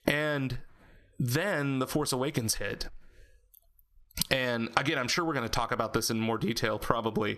and then the force awakens hit and again, I'm sure we're going to talk about this in more detail, probably.